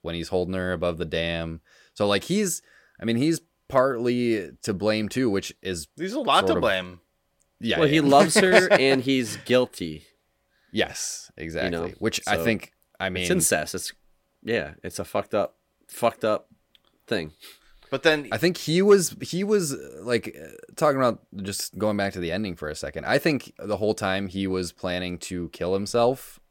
when he's holding her above the dam. So like he's, I mean, he's partly to blame too, which is he's a lot to blame. Yeah. Well he yeah. loves her and he's guilty. Yes, exactly. You know? Which so, I think I mean It's incest. It's yeah, it's a fucked up fucked up thing. But then I think he was he was like uh, talking about just going back to the ending for a second. I think the whole time he was planning to kill himself,